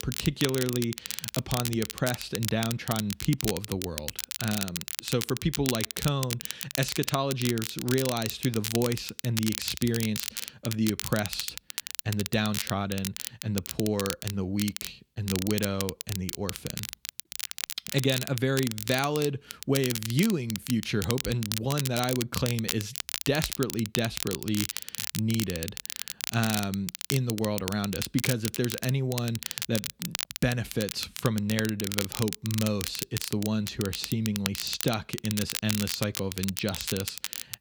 particularly upon the oppressed and downtrodden people of the world. Um, so, for people like Cone, eschatology is realized through the voice and the experience of the oppressed and the downtrodden, and the poor and the weak and the widow and the orphan. Again, a very valid way of viewing future hope, and one that I would claim is. Desperately, desperately needed um, in the world around us. Because if there's anyone that benefits from a narrative of hope most, it's the ones who are seemingly stuck in this endless cycle of injustice